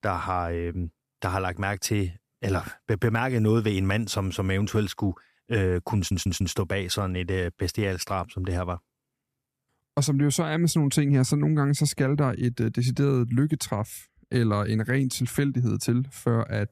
der har, øh, der har lagt mærke til, eller be- bemærket noget ved en mand, som, som eventuelt skulle øh, kunne stå bag sådan et øh, bestialt som det her var. Og som det jo så er med sådan nogle ting her, så nogle gange så skal der et uh, decideret lykketræf eller en ren tilfældighed til før